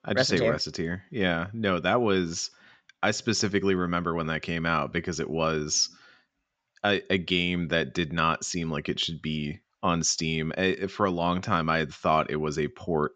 I just say Ressetteer. Yeah, no, that was. I specifically remember when that came out because it was a, a game that did not seem like it should be on Steam I, for a long time. I had thought it was a port